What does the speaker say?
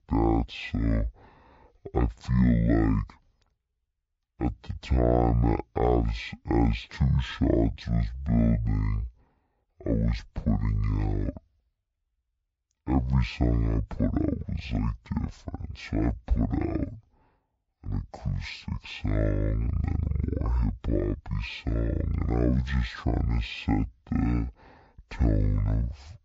that. So I feel like at the time as as two shots was building i was putting out every song i put out was like different so i put out an acoustic song and then a more hip-hoppy song and i was just trying to set the tone of